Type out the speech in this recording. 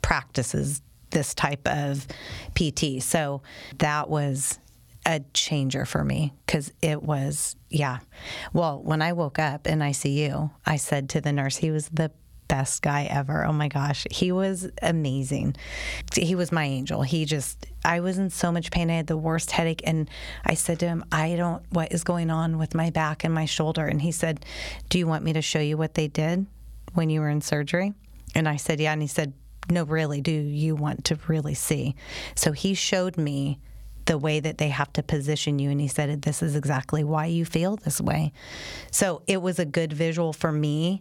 practices this type of PT. So that was a changer for me. Cause it was, yeah. Well, when I woke up in ICU, I said to the nurse, he was the best guy ever. Oh my gosh. He was amazing. He was my angel. He just i was in so much pain i had the worst headache and i said to him i don't what is going on with my back and my shoulder and he said do you want me to show you what they did when you were in surgery and i said yeah and he said no really do you want to really see so he showed me the way that they have to position you and he said this is exactly why you feel this way so it was a good visual for me